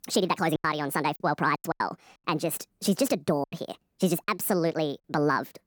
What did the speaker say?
she did that closing party on Sunday for World Pride as well, and just she's just adored here. She's just absolutely beloved